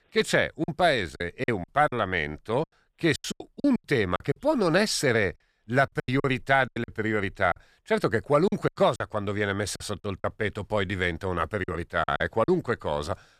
che c'è un paese e un Parlamento che su un tema che può non essere la priorità delle priorità, certo che qualunque cosa quando viene messa sotto il tappeto poi diventa una priorità, è eh, qualunque cosa,